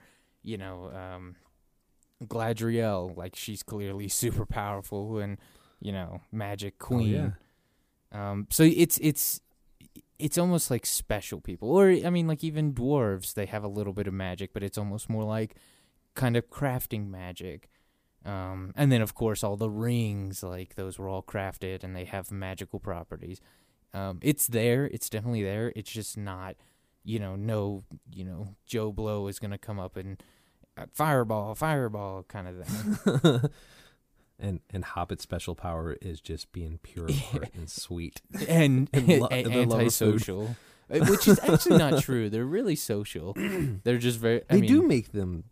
you know um gladriel like she's clearly super powerful and you know magic queen oh, yeah. um, so it's it's it's almost like special people or i mean like even dwarves they have a little bit of magic but it's almost more like kind of crafting magic um, and then, of course, all the rings like those were all crafted, and they have magical properties. Um, it's there; it's definitely there. It's just not, you know, no, you know, Joe Blow is going to come up and fireball, fireball kind of thing. and and Hobbit special power is just being pure heart and sweet and, and, lo- and social which is actually not true. They're really social. They're just very. I they mean, do make them.